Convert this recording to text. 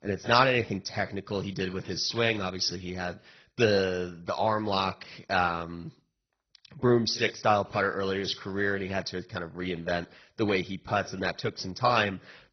and it 's not anything technical he did with his swing obviously he had the the arm lock. Um, broomstick style putter earlier in his career and he had to kind of reinvent the way he puts and that took some time